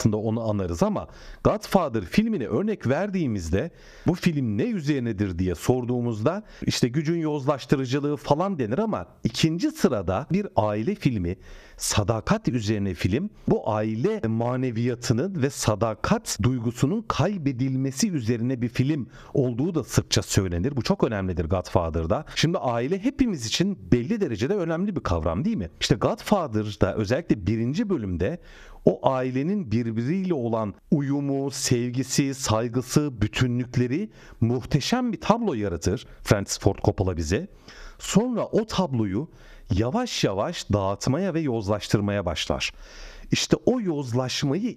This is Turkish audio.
onu anarız ama Godfather filmini örnek verdiğimizde bu film ne üzerinedir diye sorduğumuzda işte gücün yozlaştırıcılığı falan denir ama ikinci sırada bir aile filmi sadakat üzerine film bu aile maneviyatının ve sadakat duygusunun kaybedilmesi üzerine bir film olduğu da sıkça söylenir. Bu çok önemlidir Godfather'da. Şimdi aile hepimiz için belli derecede önemli bir kavram değil mi? İşte Godfather'da özellikle birinci bölümde o ailenin birbiriyle olan uyumu, sevgisi, saygısı, bütünlükleri muhteşem bir tablo yaratır Francis Ford Coppola bize. Sonra o tabloyu yavaş yavaş dağıtmaya ve yozlaştırmaya başlar. İşte o yozlaşmayı